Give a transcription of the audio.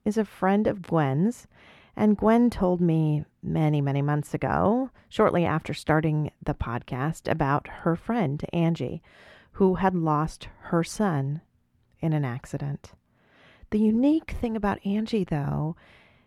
is a friend of Gwen's, and Gwen told me many, many months ago, shortly after starting the podcast, about her friend Angie, who had lost her son in an accident. The unique thing about Angie, though.